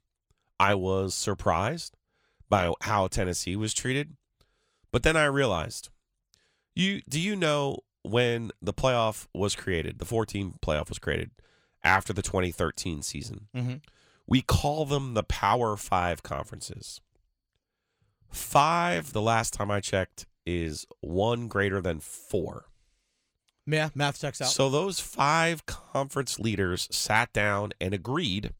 I was surprised by how Tennessee was treated, but then I realized. You do you know when the playoff was created? The fourteen playoff was created after the twenty thirteen season. Mm-hmm. We call them the Power Five conferences. Five. The last time I checked, is one greater than four. Yeah, math checks out. So those five conference leaders sat down and agreed